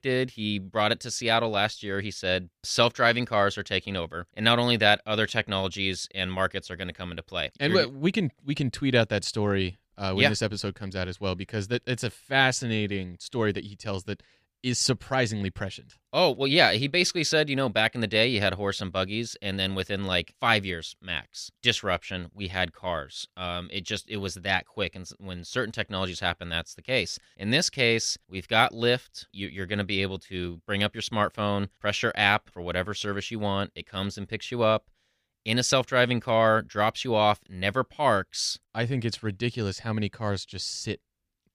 He brought it to Seattle last year. He said self driving cars are taking over. And not only that, other technologies and markets are going to come into play. And we can, we can tweet out that story. Uh, when yep. this episode comes out as well because it's a fascinating story that he tells that is surprisingly prescient. Oh, well yeah, he basically said, you know, back in the day you had horse and buggies, and then within like five years, max disruption, we had cars. Um, it just it was that quick. and when certain technologies happen, that's the case. In this case, we've got Lyft. you're gonna be able to bring up your smartphone, press your app for whatever service you want. it comes and picks you up. In a self driving car, drops you off, never parks. I think it's ridiculous how many cars just sit